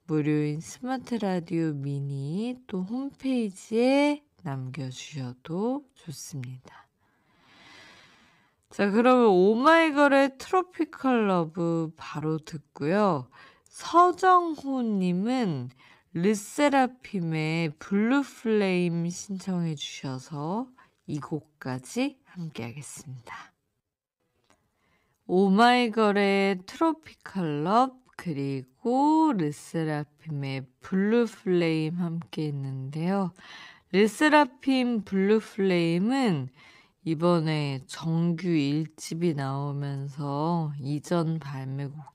무료인 스마트 라디오 미니 또 홈페이지에 남겨주셔도 좋습니다 자 그러면 오마이걸의 트로피컬 러브 바로 듣고요 서정호님은 르세라핌의 블루 플레임 신청해 주셔서 이 곡까지 함께 하겠습니다 오마이걸의 트로피컬럽 그리고 레스라핌의 블루플레임 함께 했는데요. 레스라핌 블루플레임은 이번에 정규 1집이 나오면서 이전